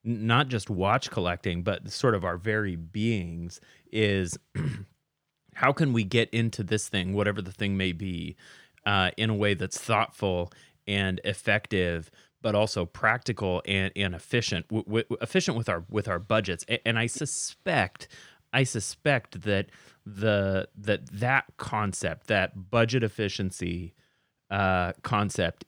not just watch collecting, but sort of our very beings is how can we get into this thing, whatever the thing may be, uh, in a way that's thoughtful and effective, but also practical and, and efficient w- w- efficient with our with our budgets. A- and I suspect, I suspect that the that that concept, that budget efficiency uh, concept